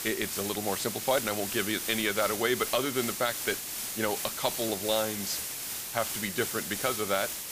it's a little more simplified and I won't give any of that away but other than the fact that you know a couple of lines have to be different because of that